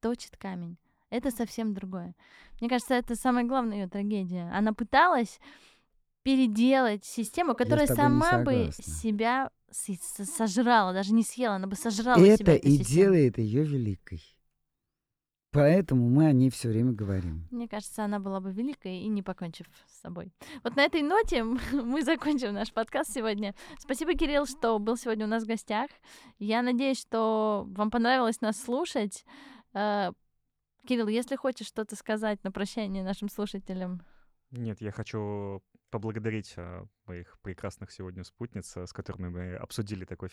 точит камень. Это совсем другое. Мне кажется, это самая главная ее трагедия. Она пыталась переделать систему, которая сама бы себя. С- сожрала, даже не съела, она бы сожрала. Это себя, и это и делает ее великой. Поэтому мы о ней все время говорим. Мне кажется, она была бы великой и не покончив с собой. Вот на этой ноте мы закончим наш подкаст сегодня. Спасибо, Кирилл, что был сегодня у нас в гостях. Я надеюсь, что вам понравилось нас слушать. Кирилл, если хочешь что-то сказать на прощание нашим слушателям? Нет, я хочу поблагодарить моих прекрасных сегодня спутниц, с которыми мы обсудили такой